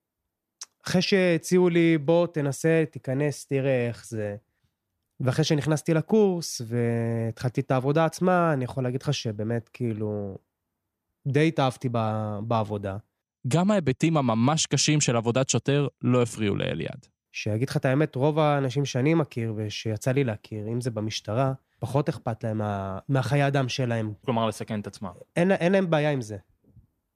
אחרי שהציעו לי, בוא, תנסה, תיכנס, תראה איך זה. ואחרי שנכנסתי לקורס והתחלתי את העבודה עצמה, אני יכול להגיד לך שבאמת, כאילו, די התאהבתי ב- בעבודה. גם ההיבטים הממש קשים של עבודת שוטר לא הפריעו לאליעד. שיגיד לך את האמת, רוב האנשים שאני מכיר ושיצא לי להכיר, אם זה במשטרה, פחות אכפת להם מה... מהחיי אדם שלהם. כלומר, לסכן את עצמם. אין, אין להם בעיה עם זה.